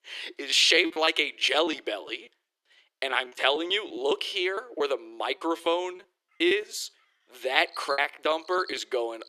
is shaped like a jelly belly. And I'm telling you, look here where the microphone is. That crack dumper is going